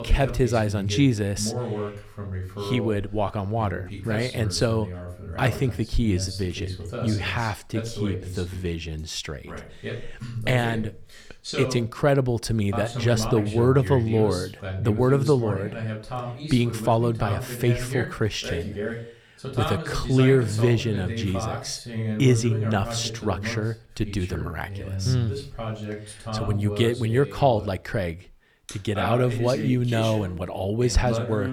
kept his eyes on Jesus, he would walk on water, right? And so I think the key is vision. You have to keep the vision straight. And it's incredible to me that just the word of the Lord, the word of the Lord being followed by a faithful Christian with a clear vision of Jesus is enough structure to do the miraculous. Mm. So when you get when you're called like Craig to get out of what you know and what always has